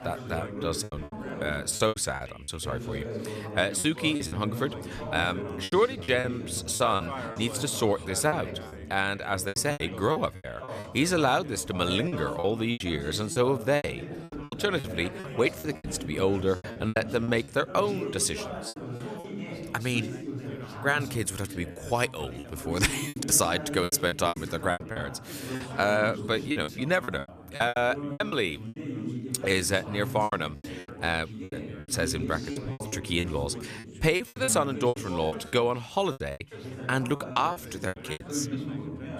that, that does sound uh, so sad. I'm so sorry for you. Uh, Suki is in Hungerford. Um, surely Jem's son needs to sort this out and, as they say, grow up here. He's allowed this to malinger all these years, and so have they. Alternatively, wait for the kids to be older and let them make their own decisions. I mean,. Grandkids would have to be quite old before they decide to go and spend time with their grandparents. Uh, but, you know, you never know. Uh, Emily is uh, near Farnham, uh, says in brackets, with tricky in laws. Pay for the son and daughter in law to go on holiday and look after their kids.